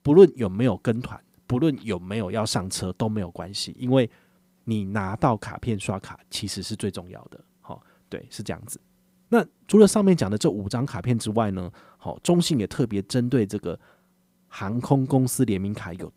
不论有没有跟团。不论有没有要上车都没有关系，因为你拿到卡片刷卡其实是最重要的。好，对，是这样子。那除了上面讲的这五张卡片之外呢，好，中信也特别针对这个航空公司联名卡有